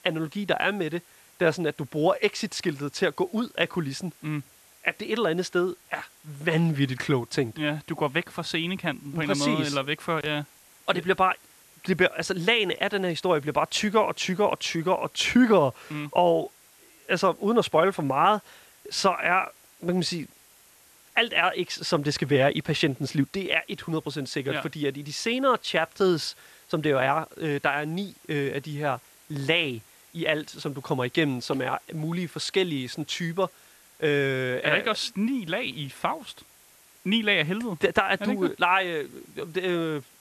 analogi, der er med det, det er sådan, at du bruger exit-skiltet til at gå ud af kulissen, mm. at det et eller andet sted er vanvittigt klogt tænkt. Ja, du går væk fra scenekanten på ja, præcis. en eller anden måde. Eller væk fra, ja. Og det ja. bliver bare... Det bliver Altså, lagene af den her historie bliver bare tykkere og tykkere og tykkere og tykkere. Mm. Og altså, uden at spøjle for meget, så er, kan man kan sige... Alt er ikke, som det skal være i patientens liv. Det er 100% sikkert, ja. fordi at i de senere chapters, som det jo er, øh, der er ni øh, af de her lag i alt, som du kommer igennem, som er mulige forskellige sådan, typer. Øh, er der ikke også ni lag i Faust? Ni lag af helvede? D- der er, er det